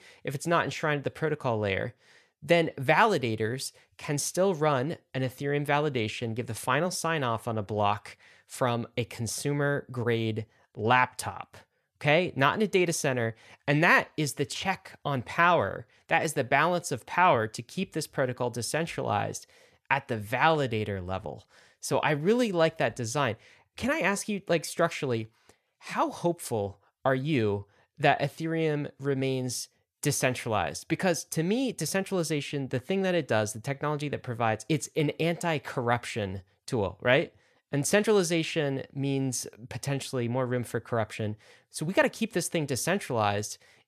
if it's not enshrined in the protocol layer then validators can still run an ethereum validation give the final sign off on a block from a consumer grade laptop okay not in a data center and that is the check on power that is the balance of power to keep this protocol decentralized at the validator level so i really like that design can i ask you like structurally how hopeful are you that ethereum remains Decentralized because to me, decentralization, the thing that it does, the technology that it provides, it's an anti corruption tool, right? And centralization means potentially more room for corruption. So we got to keep this thing decentralized.